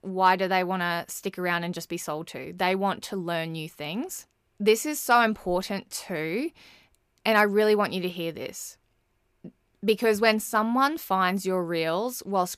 why do they want to stick around and just be sold to? They want to learn new things. This is so important too, and I really want you to hear this because when someone finds your reels while